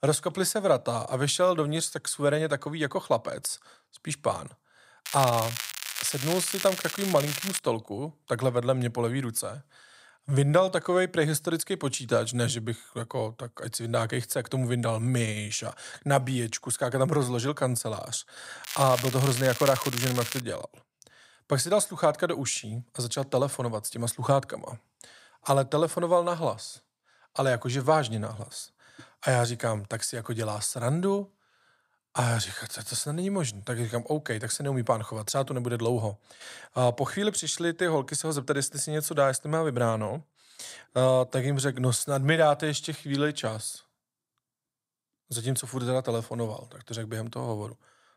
rozkopli se vrata a vyšel dovnitř tak suverénně takový jako chlapec, spíš pán, a sednul si tam k takovým malinkýmu stolku, takhle vedle mě po levý ruce, Vydal takový prehistorický počítač, ne, že bych jako tak, ať si vyndá, chce, k tomu vyndal myš a nabíječku, skákal tam rozložil kancelář. A byl to hrozný jako rachod, už jenom jak to dělal. Pak si dal sluchátka do uší a začal telefonovat s těma sluchátkama. Ale telefonoval nahlas. Ale jakože vážně nahlas. A já říkám, tak si jako dělá srandu, a já říkám, co, to, snad není možné. Tak říkám, OK, tak se neumí pán chovat, třeba to nebude dlouho. A po chvíli přišly ty holky se ho zeptat, jestli si něco dá, jestli má vybráno. A tak jim řekl, no snad mi dáte ještě chvíli čas. Zatímco furt teda telefonoval, tak to řekl během toho hovoru.